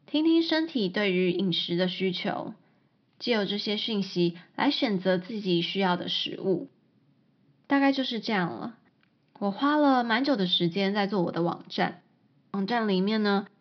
听听身体对于饮食的需求，借由这些讯息来选择自己需要的食物，大概就是这样了。我花了蛮久的时间在做我的网站，网站里面呢